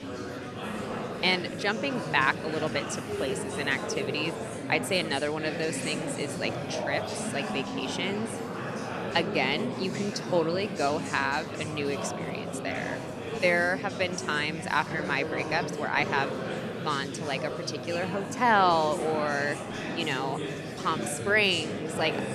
And jumping back a little bit to places and activities, I'd say another one of those things is like trips, like vacations. Again, you can totally go have a new experience there. There have been times after my breakups where I have gone to like a particular hotel or, you know, Palm Springs. Like